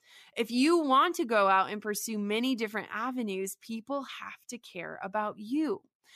If you want to go out and pursue many different avenues, people have to care about you.